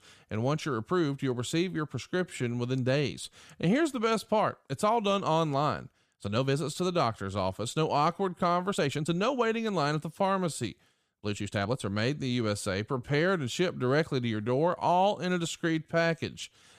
and once you're approved, you'll receive your prescription within days. And here's the best part it's all done online. So, no visits to the doctor's office, no awkward conversations, and no waiting in line at the pharmacy. Blue Chew's tablets are made in the USA, prepared and shipped directly to your door, all in a discreet package.